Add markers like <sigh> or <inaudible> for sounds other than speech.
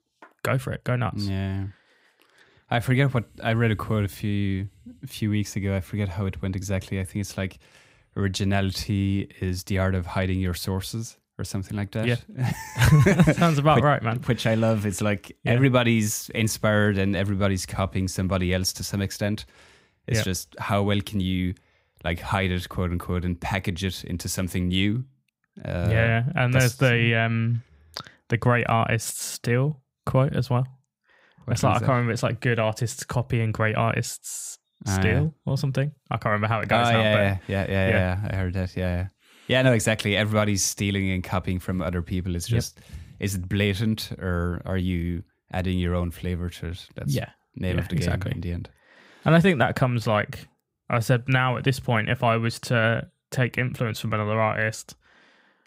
go for it, go nuts. Yeah. I forget what I read a quote a few, a few weeks ago. I forget how it went exactly. I think it's like originality is the art of hiding your sources. Or something like that. Yeah, <laughs> sounds about <laughs> which, right, man. Which I love. It's like yeah. everybody's inspired and everybody's copying somebody else to some extent. It's yeah. just how well can you like hide it, quote unquote, and package it into something new? Uh, yeah, and there's the um the great artists steal quote as well. What it's like I can't that? remember. It's like good artists copying great artists steal oh, yeah. or something. I can't remember how it goes. Oh yeah, out, yeah, yeah. Yeah, yeah, yeah, yeah. I heard that. Yeah. yeah. Yeah, no, exactly. Everybody's stealing and copying from other people. It's just, yep. is it blatant or are you adding your own flavor to it? That's yeah. the name yeah, of the exactly. game in the end. And I think that comes like, I said now at this point, if I was to take influence from another artist,